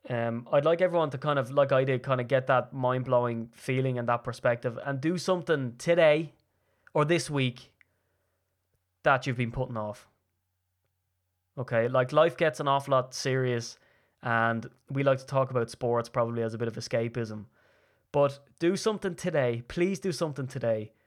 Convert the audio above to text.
um, i'd like everyone to kind of like i did kind of get that mind blowing feeling and that perspective and do something today or this week that you've been putting off okay like life gets an awful lot serious and we like to talk about sports probably as a bit of escapism but do something today, please do something today